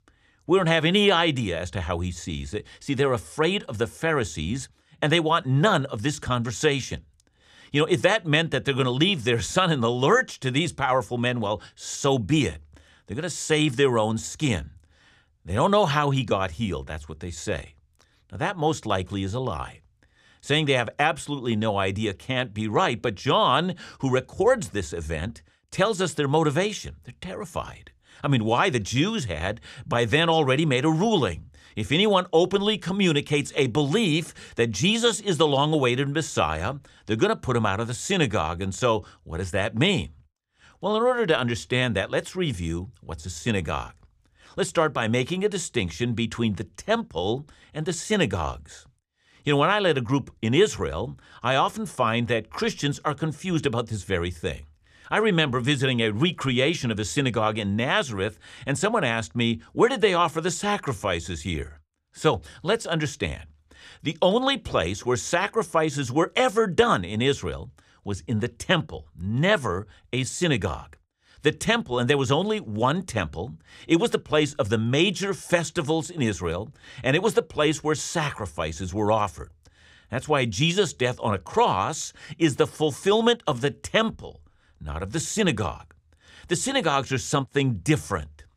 We don't have any idea as to how he sees it. See, they're afraid of the Pharisees, and they want none of this conversation. You know, if that meant that they're going to leave their son in the lurch to these powerful men, well, so be it. They're going to save their own skin. They don't know how he got healed, that's what they say. Now, that most likely is a lie saying they have absolutely no idea can't be right but john who records this event tells us their motivation they're terrified i mean why the jews had by then already made a ruling if anyone openly communicates a belief that jesus is the long awaited messiah they're going to put him out of the synagogue and so what does that mean well in order to understand that let's review what's a synagogue let's start by making a distinction between the temple and the synagogues you know when i led a group in israel i often find that christians are confused about this very thing i remember visiting a recreation of a synagogue in nazareth and someone asked me where did they offer the sacrifices here so let's understand the only place where sacrifices were ever done in israel was in the temple never a synagogue the temple, and there was only one temple, it was the place of the major festivals in Israel, and it was the place where sacrifices were offered. That's why Jesus' death on a cross is the fulfillment of the temple, not of the synagogue. The synagogues are something different.